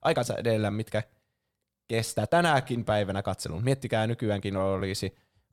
aikansa edellä, mitkä kestää tänäänkin päivänä katselun. Miettikää, nykyäänkin olisi